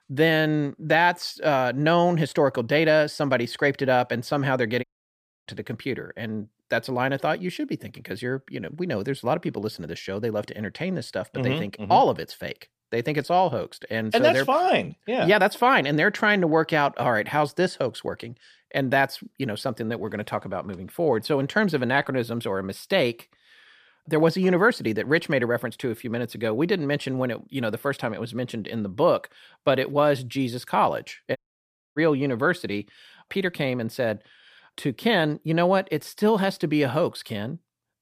then that's uh, known historical data. Somebody scraped it up, and somehow they're getting onto the computer. And that's a line of thought you should be thinking because you're, you know, we know there's a lot of people listen to this show. They love to entertain this stuff, but mm-hmm, they think mm-hmm. all of it's fake. They think it's all hoaxed, and so and that's they're, fine. Yeah, yeah, that's fine. And they're trying to work out all right. How's this hoax working? And that's you know something that we're going to talk about moving forward. So in terms of anachronisms or a mistake. There was a university that Rich made a reference to a few minutes ago. We didn't mention when it, you know, the first time it was mentioned in the book, but it was Jesus College and real university. Peter came and said to Ken, you know what? It still has to be a hoax, Ken.